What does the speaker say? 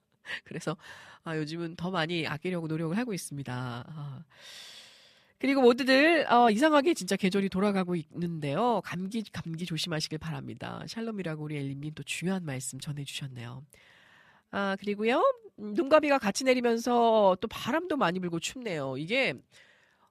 그래서, 아, 요즘은 더 많이 아끼려고 노력을 하고 있습니다. 아, 그리고 모두들, 아, 이상하게 진짜 계절이 돌아가고 있는데요. 감기, 감기 조심하시길 바랍니다. 샬롬이라고 우리 엘림님 또 중요한 말씀 전해주셨네요. 아, 그리고요. 눈가비가 같이 내리면서 또 바람도 많이 불고 춥네요. 이게,